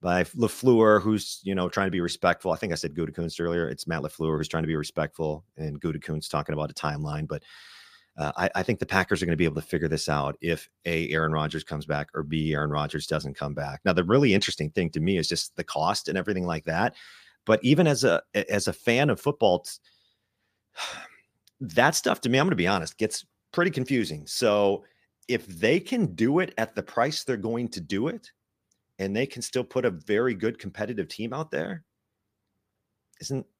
by Lafleur, who's you know trying to be respectful. I think I said Gouda Coons earlier. It's Matt LeFleur who's trying to be respectful, and Gouda Coons talking about a timeline, but. Uh, I, I think the Packers are going to be able to figure this out if a Aaron Rodgers comes back or b Aaron Rodgers doesn't come back. Now the really interesting thing to me is just the cost and everything like that. But even as a as a fan of football, that stuff to me, I'm going to be honest, gets pretty confusing. So if they can do it at the price they're going to do it, and they can still put a very good competitive team out there, isn't?